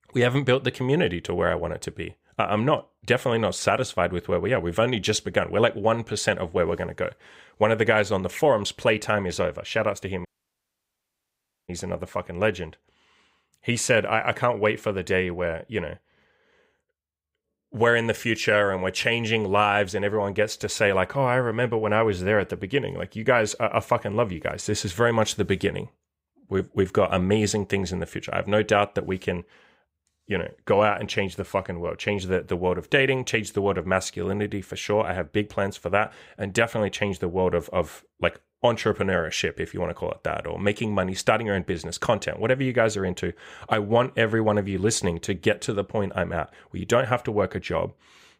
We haven't built the community to where I want it to be. I'm not, definitely not satisfied with where we are. We've only just begun. We're like 1% of where we're going to go. One of the guys on the forums, playtime is over. Shout outs to him. He's another fucking legend. He said, I, I can't wait for the day where, you know, we're in the future, and we're changing lives, and everyone gets to say like, "Oh, I remember when I was there at the beginning." Like, you guys, I fucking love you guys. This is very much the beginning. We've we've got amazing things in the future. I have no doubt that we can, you know, go out and change the fucking world, change the the world of dating, change the world of masculinity for sure. I have big plans for that, and definitely change the world of of like. Entrepreneurship, if you want to call it that, or making money, starting your own business, content, whatever you guys are into. I want every one of you listening to get to the point I'm at where you don't have to work a job.